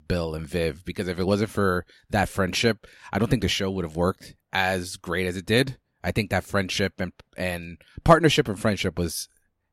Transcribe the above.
Bill and Viv because if it wasn't for that friendship I don't think the show would have worked as great as it did I think that friendship and and partnership and friendship was